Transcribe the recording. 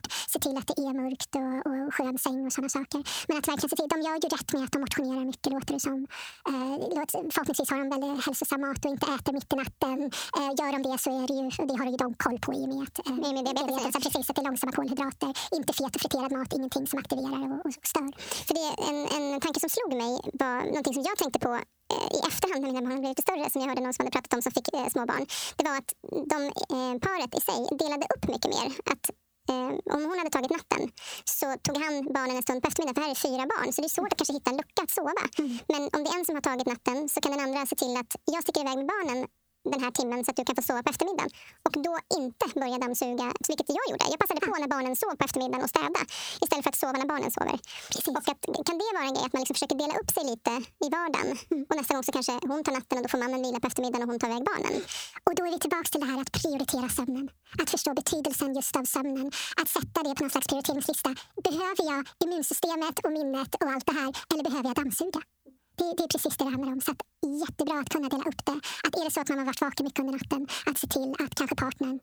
Se till att det är mörkt och, och skön säng och sådana saker. Men att verkligen se till... De gör ju rätt med att de motionerar mycket, låter det som. Uh, förhoppningsvis har de väldigt hälsosam mat och inte äter mitt i natten. Uh, gör de det så är det ju... Det har de ju de koll på i och med att Det är långsamma kolhydrater. Inte fet och friterad mat. Ingenting som aktiverar och, och stör. för det är en, en tanke som slog mig var någonting som jag tänkte på uh, i efterhand, när mina barn hade blivit lite större, som jag hörde någon som hade pratat om som fick uh, småbarn. Det var att de eh, paret i sig delade upp mycket mer. att eh, Om hon hade tagit natten, så tog han barnen en stund på eftermiddagen, för här är det fyra barn, så det är svårt mm. att kanske hitta en lucka att sova. Mm. Men om det är en som har tagit natten, så kan den andra se till att jag sticker iväg med barnen den här timmen, så att du kan få sova på eftermiddagen och då inte börja dammsuga, vilket jag gjorde. Jag passade på ja. när barnen sov på eftermiddagen och städa, istället för att sova när barnen sover. Precis. Och att, kan det vara en grej, att man liksom försöker dela upp sig lite i vardagen? Mm. Och nästa gång så kanske hon tar natten och då får mannen vila på eftermiddagen och hon tar väg barnen. Och Då är vi tillbaka till det här att prioritera sömnen. Att förstå betydelsen just av sömnen. Att sätta det på någon slags prioriteringslista. Behöver jag immunsystemet och minnet och allt det här eller behöver jag dammsuga? Det, det är precis det det handlar om. Så att, jättebra att kunna dela upp det. Att är det så att man har varit vaken mycket under natten, att se till att kanske partnern